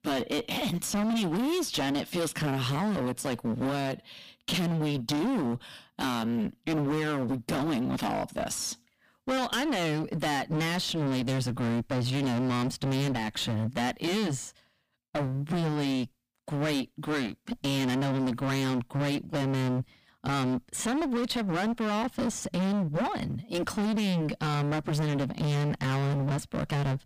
But it, in so many ways, Jen, it feels kind of hollow. It's like, what? Can we do um, and where are we going with all of this? Well, I know that nationally there's a group, as you know, Moms Demand Action. That is a really great group. And I know on the ground, great women, um, some of which have run for office and won, including um, Representative Ann Allen Westbrook out of